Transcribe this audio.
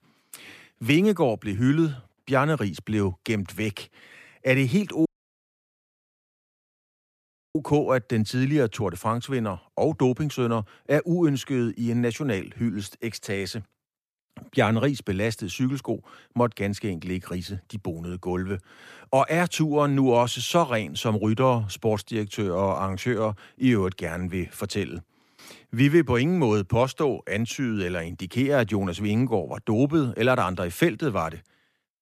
Vengegård blev hyldet, Bjarne Ries blev gemt væk. Er det helt ok, at den tidligere Tour de vinder og dopingsønder er uønsket i en national hyldest ekstase? Bjørn Ries belastede cykelsko måtte ganske enkelt ikke rise de bonede gulve. Og er turen nu også så ren, som ryttere, sportsdirektører og arrangører i øvrigt gerne vil fortælle? Vi vil på ingen måde påstå, antyde eller indikere, at Jonas Vingegaard var dopet, eller at der andre i feltet var det.